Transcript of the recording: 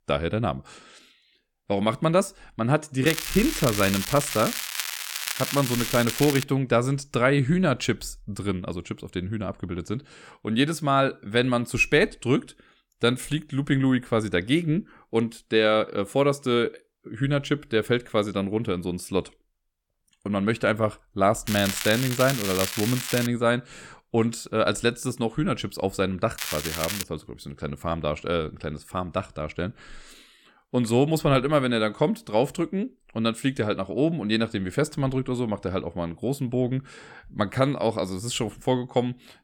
daher der Name. Warum macht man das? Man hat direkt hinter seinem Taster hat man so eine kleine Vorrichtung. Da sind drei Hühnerchips drin, also Chips, auf denen Hühner abgebildet sind. Und jedes Mal, wenn man zu spät drückt, dann fliegt Looping Louie quasi dagegen und der äh, vorderste Hühnerchip, der fällt quasi dann runter in so einen Slot. Und man möchte einfach Last Man Standing sein oder Last Woman Standing sein und äh, als letztes noch Hühnerchips auf seinem Dach quasi haben. Das soll so eine kleine Farm darst- äh, ein kleines Farmdach darstellen. Und so muss man halt immer, wenn er dann kommt, draufdrücken, und dann fliegt er halt nach oben, und je nachdem, wie feste man drückt oder so, macht er halt auch mal einen großen Bogen. Man kann auch, also es ist schon vorgekommen,